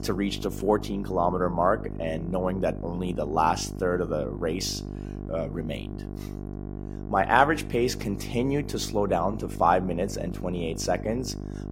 to reach the 14 kilometer mark and knowing that only the last third of the race uh, remained. My average pace continued to slow down to five minutes and 28 seconds